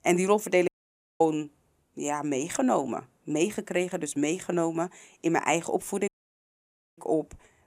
En die rolverdeling gewoon ja, meegenomen. Meegekregen, dus meegenomen in mijn eigen opvoeding, kijk op